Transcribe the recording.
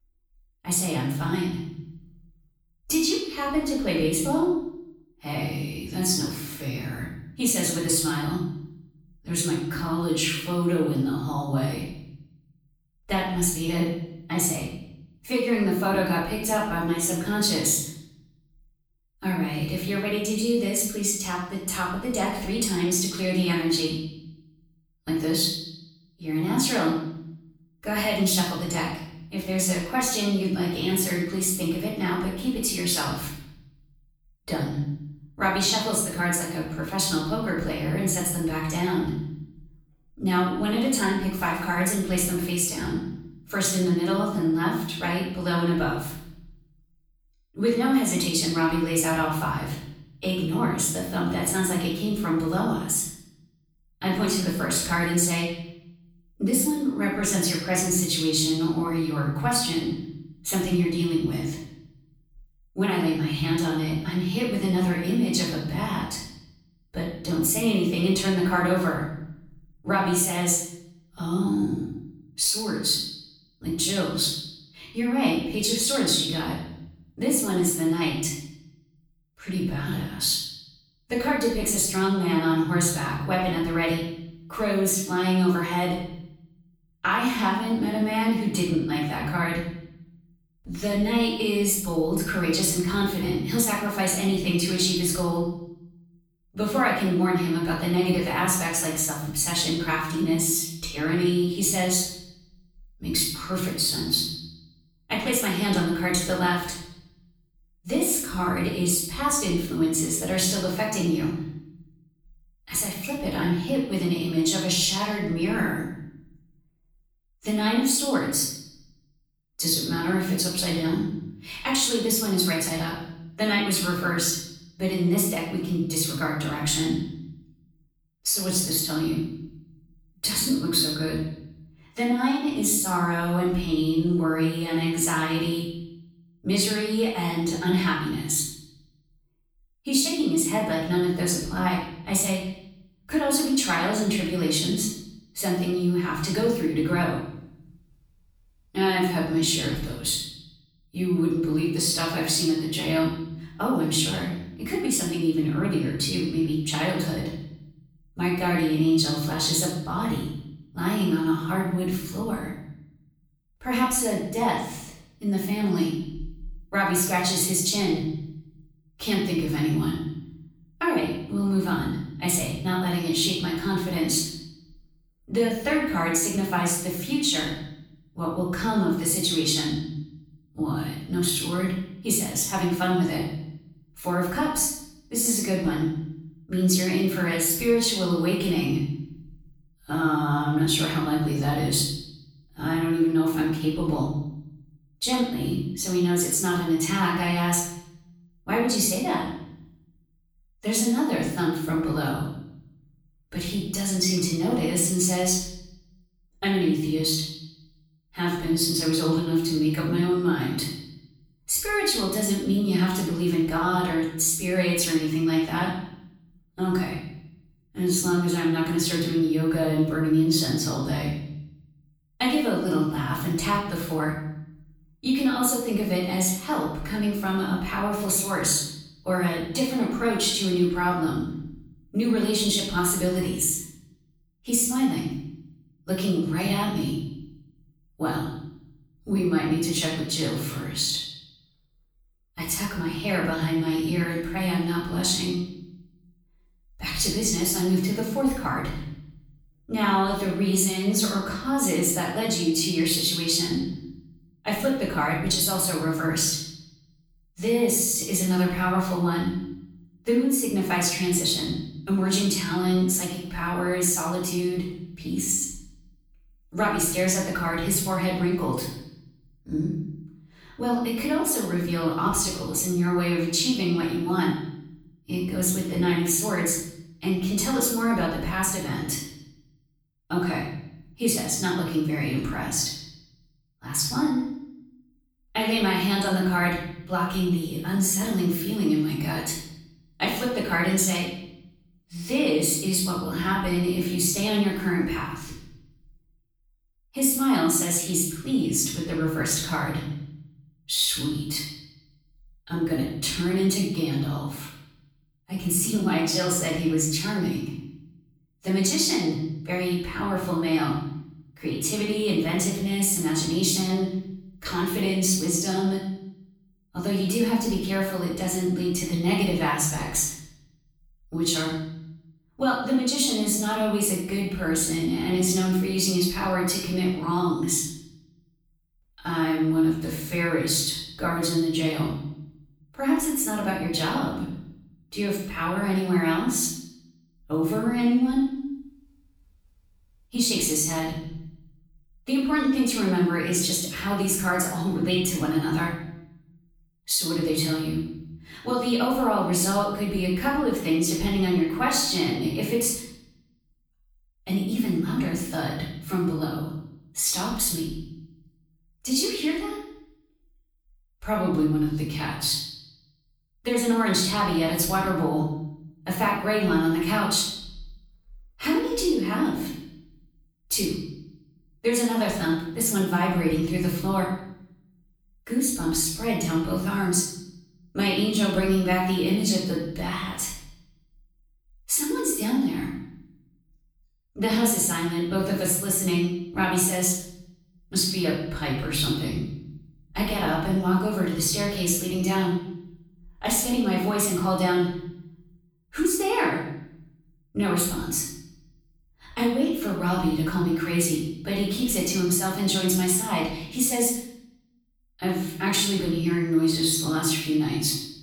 I say I'm fine. Did you happen to play baseball? Hey, that's no fair, he says with a smile. There's my college photo in the hallway. That must be it, I say, figuring the photo got picked up by my subconscious. All right, if you're ready to do this, please tap the top of the deck three times to clear the energy. Like this? You're a natural. Go ahead and shuffle the deck. If there's a question you'd like answered, please think of it now, but keep it to yourself. Done. Robbie shuffles the cards like a professional poker player and sets them back down. Now, one at a time, pick five cards and place them face down, first in the middle, then left, right, below, and above. With no hesitation, Robbie lays out all five, ignores the thump that sounds like it came from below us. I point to the first card and say, This one represents your present situation or your question, something you're dealing with. When I lay my hand on it, I'm hit with another image of a bat. But don't say anything and turn the card over. Robbie says, Oh, swords. Like Jill's. You're right, page of swords she got. This one is the knight. Pretty badass. The card depicts a strong man on horseback, weapon at the ready, crows flying overhead. I haven't met a man who didn't like that card. The knight is bold, courageous, and confident. He'll sacrifice anything to achieve his goal. Before I can warn him about the negative aspects like self obsession, craftiness, tyranny, he says, Makes perfect sense. I place my hand on the card to the left. This card is past influences that are still affecting you. As I flip it, I'm hit with an image of a shattered mirror. The Nine of Swords. Does it matter if it's upside down? Actually, this one is right side up. The knight was reversed, but in this deck, we can disregard direction. So, what's this tell you? Doesn't look so good. The nine is sorrow and pain, worry and anxiety, misery and unhappiness. He's shaking his head like none of those apply. I say, could also be trials and tribulations, something you have to go through to grow. I've had my share of those. You wouldn't believe the stuff I've seen at the jail. Oh, I'm sure. It could be something even earlier, too, maybe childhood. My guardian angel flashes a body lying on a hardwood floor. Perhaps a death in the family. Robbie scratches his chin. Can't think of anyone. All right, we'll move on, I say, not letting it shake my confidence. The third card signifies the future. What will come of the situation? What, no sword? He says, having fun with it. Four of Cups. This is a good one. Means you're in for a spiritual awakening. Uh, I'm not sure how likely that is. I don't even know if I'm capable. Gently, so he knows it's not an attack, I ask, Why would you say that? There's another thump from below. But he doesn't seem to notice and says, I'm an atheist. Have been since I was old enough to make up my own mind. Spiritual doesn't mean you have to believe in God or spirits or anything like that. Okay. As long as I'm not going to start doing yoga and burning incense all day. I give a little laugh and tap the four. You can also think of it as help coming from a powerful source or a different approach to a new problem, new relationship possibilities. He's smiling, looking right at me. Well, we might need to check with Jill first. I tuck my hair behind my ear and pray I'm not blushing. Back to business, I move to the fourth card. Now, the reasons or causes that led you to your situation. I flip the card, which is also reversed. This is another powerful one. The moon signifies transition, emerging talent, psychic powers, solitude, peace robbie stares at the card his forehead wrinkled hmm? well it could also reveal obstacles in your way of achieving what you want. it goes with the nine of swords and can tell us more about the past event okay he says not looking very impressed last one i lay my hand on the card blocking the unsettling feeling in my gut i flip the card and say this is what will happen if you stay on your current path. His smile says he's pleased with the reversed card. Sweet. I'm gonna turn into Gandalf. I can see why Jill said he was charming. The magician, very powerful male. Creativity, inventiveness, imagination, confidence, wisdom. Although you do have to be careful it doesn't lead to the negative aspects, which are. Well, the magician is not always a good person and is known for using his power to commit wrongs. I'm one of the fairest guards in the jail. Perhaps it's not about your job. Do you have power anywhere else? Over anyone? He shakes his head. The important thing to remember is just how these cards all relate to one another. So, what do they tell you? Well, the overall result could be a couple of things depending on your question. If it's. An even louder thud from below stops me. Did you hear that? Probably one of the cats. There's an orange tabby at its water bowl, a fat gray one on the couch. How many do you have? Two. There's another thump, this one vibrating through the floor. Goosebumps spread down both arms. My angel bringing back the image of the bat. Someone's down there. The house is silent, both of us listening. Robbie says, Must be a pipe or something. I get up and walk over to the staircase leading down. I steady my voice and call down, Who's there? No response. I wait for Robbie to call me crazy, but he keeps it to himself and joins my side. He says, I've actually been hearing noises the last few nights.